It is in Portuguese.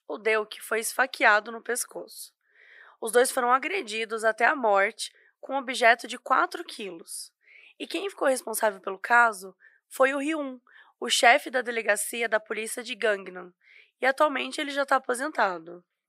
O deu que foi esfaqueado no pescoço. Os dois foram agredidos até a morte. Com um objeto de 4 quilos. E quem ficou responsável pelo caso foi o Ryun, o chefe da delegacia da polícia de Gangnam. E atualmente ele já está aposentado.